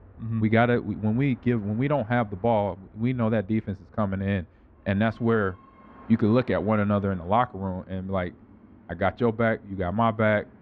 Mm-hmm. We gotta we, when we give when we don't have the ball, we know that defense is coming in. And that's where you can look at one another in the locker room and like, I got your back. You got my back.